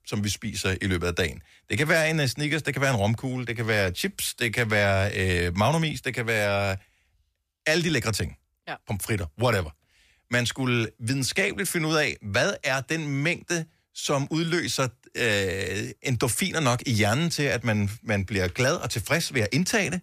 som vi spiser i løbet af dagen. Det kan være en Snickers, det kan være en romkugle, det kan være chips, det kan være øh, magnumis, det kan være alle de lækre ting. Ja. pomfritter, whatever. Man skulle videnskabeligt finde ud af, hvad er den mængde, som udløser øh, endorfiner nok i hjernen til, at man, man bliver glad og tilfreds ved at indtage det.